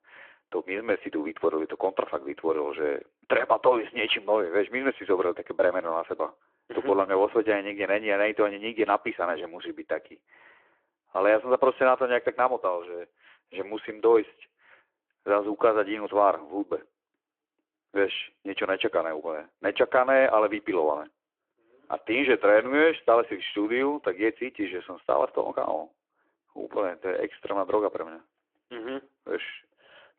to my sme si tu vytvorili, to kontrafakt vytvoril, že treba dojsť niečím novým, my sme si zobrali také bremeno na seba. Uh -huh. To podľa mňa vo svete ani nikde není a nie je to ani nikde napísané, že musíš byť taký. Ale ja som sa proste na to nejak tak namotal, že, že musím dojsť zase ukázať inú tvár v hudbe. Vieš, niečo nečakané úplne. Nečakané, ale vypilované. A tým, že trénuješ, stále si v štúdiu, tak je cítiš, že som stále v tom chámo. Úplne, to je extrémna droga pre mňa. Uh -huh. vieš,